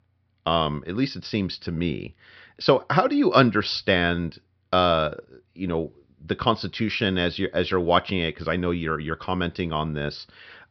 Um, at least it seems to me. So, how do you understand, uh, you know, the constitution as you're as you're watching it? Because I know you're you're commenting on this